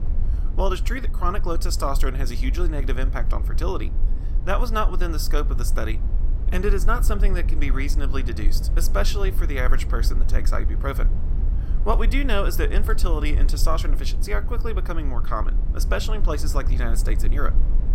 While it is true that chronic low testosterone has a hugely negative impact on fertility, that was not within the scope of the study, and it is not something that can be reasonably deduced, especially for the average person that takes ibuprofen. What we do know is that infertility and testosterone deficiency are quickly becoming more common, especially in places like the United States and Europe.